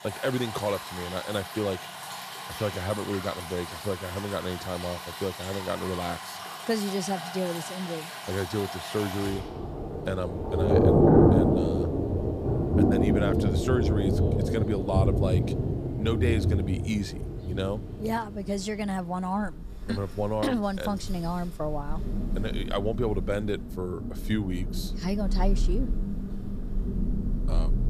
Like everything caught up to me, and I, and I feel like. I feel like I haven't really gotten a break. I feel like I haven't gotten any time off. I feel like I haven't gotten to relax. Because you just have to deal with this injury. I got to deal with the surgery, and i and I and and uh and then even after the surgery, it's it's going to be a lot of like, no day is going to be easy, you know. Yeah, because you're going to have one arm. I'm going to have one arm, one and, functioning arm for a while, and I won't be able to bend it for a few weeks. How you going to tie your shoe? Um,